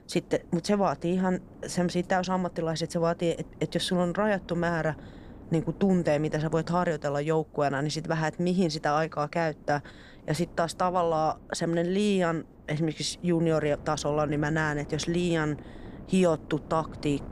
Sitten, mutta se vaatii ihan sellaisia jos se vaatii, että, että jos sulla on rajattu määrä niin kuin tuntee, mitä sä voit harjoitella joukkueena, niin sitten vähän, että mihin sitä aikaa käyttää. Ja sitten taas tavallaan semmoinen liian, esimerkiksi junioritasolla, niin mä näen, että jos liian hiottu